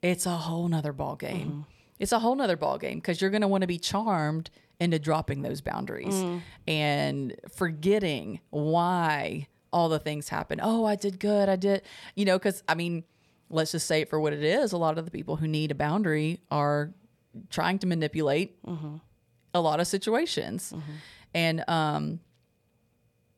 it's a whole nother ball game. Mm-hmm. It's a whole nother ballgame because you're gonna wanna be charmed. Into dropping those boundaries mm-hmm. and forgetting why all the things happen. Oh, I did good. I did, you know, because I mean, let's just say it for what it is. A lot of the people who need a boundary are trying to manipulate mm-hmm. a lot of situations. Mm-hmm. And um,